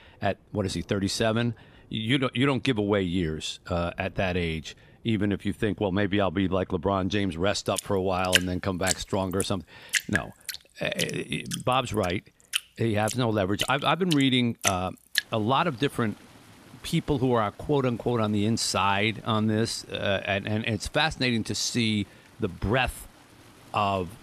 at what is he, thirty-seven? You don't you don't give away years uh, at that age, even if you think, "Well, maybe I'll be like LeBron James, rest up for a while and then come back stronger or something." No, uh, Bob's right. He has no leverage. i I've, I've been reading uh, a lot of different. People who are quote unquote on the inside on this, uh, and and it's fascinating to see the breadth of